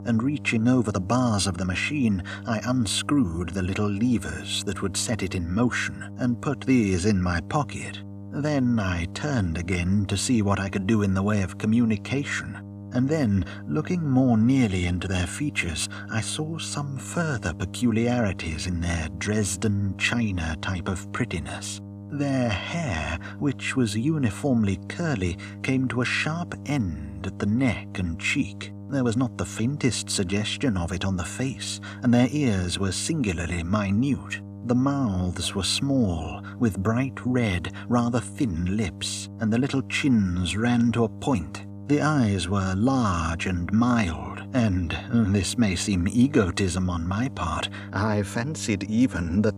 and reaching over the bars of the machine, I unscrewed the little levers that would set it in motion, and put these in my pocket. Then I turned again to see what I could do in the way of communication, and then, looking more nearly into their features, I saw some further peculiarities in their Dresden china type of prettiness. Their hair, which was uniformly curly, came to a sharp end at the neck and cheek. There was not the faintest suggestion of it on the face, and their ears were singularly minute. The mouths were small, with bright red, rather thin lips, and the little chins ran to a point. The eyes were large and mild, and, and, this may seem egotism on my part, I fancied even that